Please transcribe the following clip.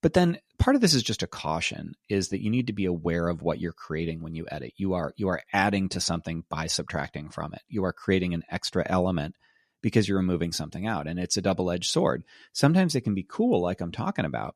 but then part of this is just a caution is that you need to be aware of what you're creating when you edit you are you are adding to something by subtracting from it you are creating an extra element because you're removing something out and it's a double-edged sword sometimes it can be cool like i'm talking about